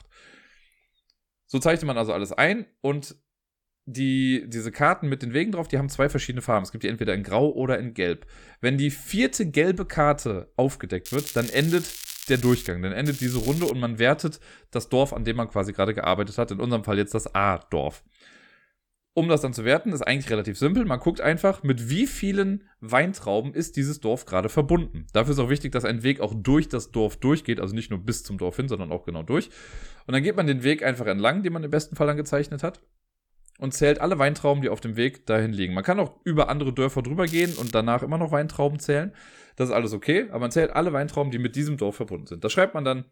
So zeichnet man also alles ein und die, diese Karten mit den Wegen drauf, die haben zwei verschiedene Farben. Es gibt die entweder in Grau oder in Gelb. Wenn die vierte gelbe Karte aufgedeckt wird, dann endet der Durchgang. Dann endet diese Runde und man wertet das Dorf, an dem man quasi gerade gearbeitet hat. In unserem Fall jetzt das A-Dorf. Um das dann zu werten, ist eigentlich relativ simpel. Man guckt einfach, mit wie vielen Weintrauben ist dieses Dorf gerade verbunden. Dafür ist auch wichtig, dass ein Weg auch durch das Dorf durchgeht. Also nicht nur bis zum Dorf hin, sondern auch genau durch. Und dann geht man den Weg einfach entlang, den man im besten Fall dann gezeichnet hat. Und zählt alle Weintrauben, die auf dem Weg dahin liegen. Man kann auch über andere Dörfer drüber gehen und danach immer noch Weintrauben zählen. Das ist alles okay. Aber man zählt alle Weintrauben, die mit diesem Dorf verbunden sind. Das schreibt man dann